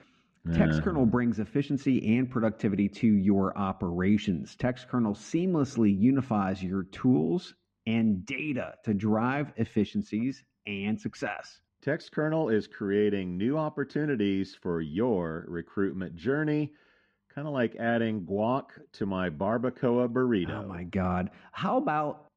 text kernel brings efficiency and productivity to your operations. Text kernel seamlessly unifies your tools and data to drive efficiencies and success. Text kernel is creating new opportunities for your recruitment journey, kind of like adding guac to my barbacoa burrito. Oh my god! How about